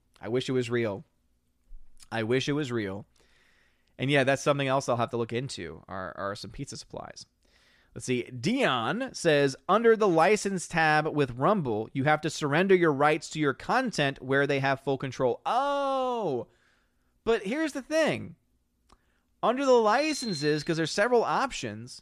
i wish it was real i wish it was real and yeah that's something else i'll have to look into are, are some pizza supplies let's see dion says under the license tab with rumble you have to surrender your rights to your content where they have full control oh but here's the thing under the licenses because there's several options